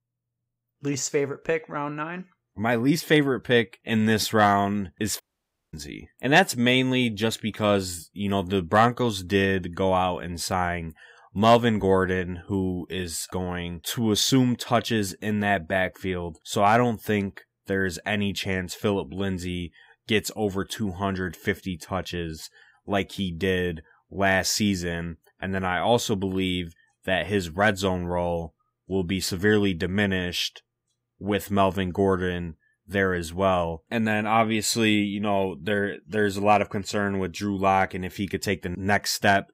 Least favorite pick round nine my least favorite pick in this round is lindsay and that's mainly just because you know the broncos did go out and sign melvin gordon who is going to assume touches in that backfield so i don't think there's any chance philip lindsay gets over 250 touches like he did last season and then i also believe that his red zone role will be severely diminished with Melvin Gordon there as well, and then obviously you know there there's a lot of concern with Drew Lock and if he could take the next step